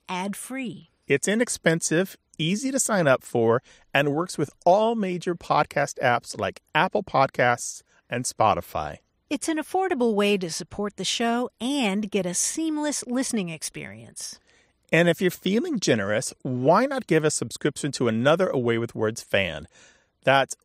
ad free. It's inexpensive easy to sign up for and works with all major podcast apps like apple podcasts and spotify it's an affordable way to support the show and get a seamless listening experience and if you're feeling generous why not give a subscription to another away with words fan that's